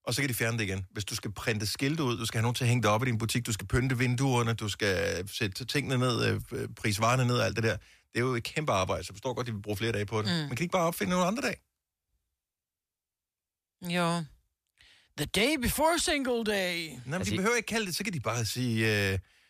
og så kan de fjerne det igen. Hvis du skal printe skilte ud, du skal have nogen til at hænge det op i din butik, du skal pynte vinduerne, du skal sætte tingene ned, prisvarerne ned og alt det der. Det er jo et kæmpe arbejde, så jeg forstår godt, at de vil bruge flere dage på det. Mm. Men Man kan de ikke bare opfinde nogle andre dag. Jo. The day before single day. Nej, men de behøver ikke kalde det, så kan de bare sige, uh,